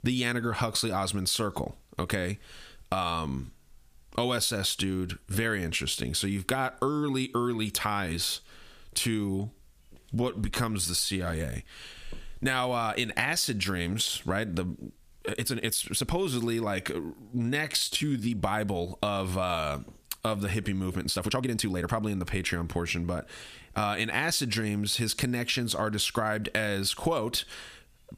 the Yanniger Huxley Osmond Circle. Okay. Um oss dude very interesting so you've got early early ties to what becomes the cia now uh, in acid dreams right the it's an it's supposedly like next to the bible of uh of the hippie movement and stuff which i'll get into later probably in the patreon portion but uh, in acid dreams his connections are described as quote